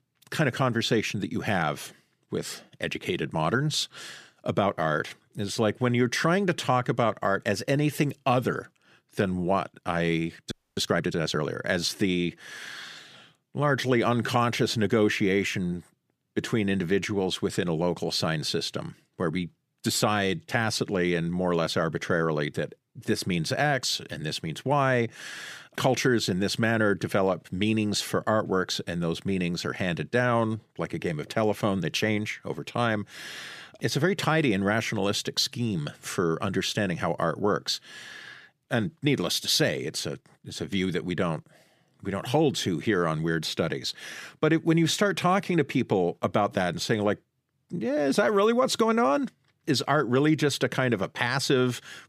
kind of conversation that you have with educated moderns about art is like when you're trying to talk about art as anything other than what I described it as earlier, as the Largely unconscious negotiation between individuals within a local sign system, where we decide tacitly and more or less arbitrarily that this means X and this means Y. Cultures in this manner develop meanings for artworks, and those meanings are handed down like a game of telephone, they change over time. It's a very tidy and rationalistic scheme for understanding how art works. And needless to say, it's a it's a view that we don't we don't hold to here on weird studies. But it, when you start talking to people about that and saying, like, yeah, is that really what's going on? Is art really just a kind of a passive